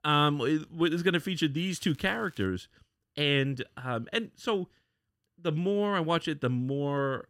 it, it's going to feature these two characters, and um, and so the more I watch it, the more